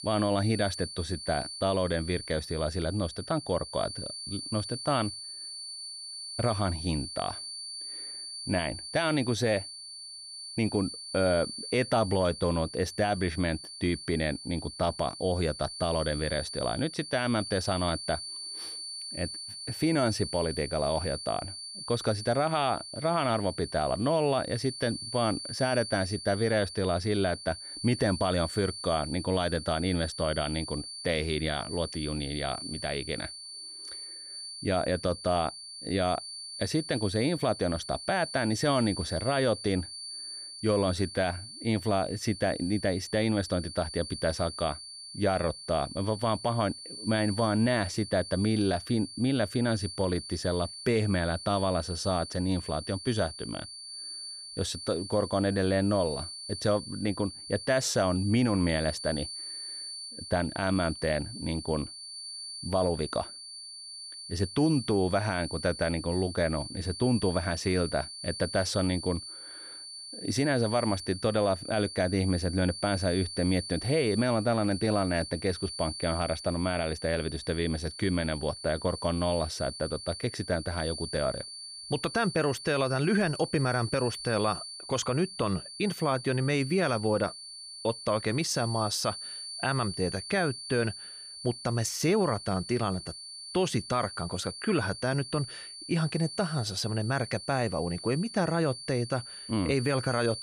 Vaan ollaan hidastettu sitä talouden virkeystilaa sillä, että nostetaan korkoa, nostetaan rahan hintaa. Näin. Tämä on niinku se niinku etabloitunut, establishment-tyyppinen niinku tapa ohjata talouden virkeystilaa. Nyt sitten MMT sanoo, että, että finanssipolitiikalla ohjataan koska sitä rahaa, rahan arvo pitää olla nolla ja sitten vaan säädetään sitä vireystilaa sillä, että miten paljon fyrkkaa niin kun laitetaan, investoidaan niin kun teihin ja luotijuniin ja mitä ikinä. Ja, ja, tota, ja, ja sitten kun se inflaatio nostaa päätään, niin se on niin kuin se rajoitin, jolloin sitä, infla, sitä, niitä, sitä investointitahtia pitää alkaa jarruttaa. Mä, vaan pahoin, mä en vaan näe sitä, että millä, fin, millä finanssipoliittisella pehmeällä tavalla sä saat sen inflaation pysähtymään, jos korko on edelleen nolla. Et se on, niin kun, ja Tässä on minun mielestäni tämän MMT niin valuvika ja se tuntuu vähän, kun tätä niin kun lukenut, niin se tuntuu vähän siltä, että tässä on niin kun, Sinänsä varmasti todella älykkäät ihmiset lyöneet päänsä yhteen miettinyt, että hei, meillä on tällainen tilanne, että keskuspankki on harrastanut määrällistä elvytystä viimeiset kymmenen vuotta ja korko on nollassa, että tota, keksitään tähän joku teoria. Mutta tämän perusteella, tämän lyhyen oppimäärän perusteella, koska nyt on inflaatio, niin me ei vielä voida ottaa oikein missään maassa mmTtä käyttöön, mutta me seurataan tilannetta tosi tarkkaan, koska kyllähän tämä nyt on ihan kenen tahansa semmoinen märkä on, kun ei mitään rajoitteita, mm. ei